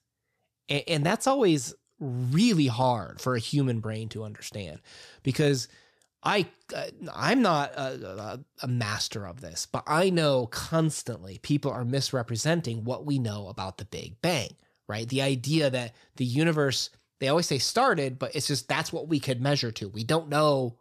and, and that's always really hard for a human brain to understand because i uh, i'm not a, a, a master of this but i know constantly people are misrepresenting what we know about the big bang right the idea that the universe they always say started but it's just that's what we could measure to we don't know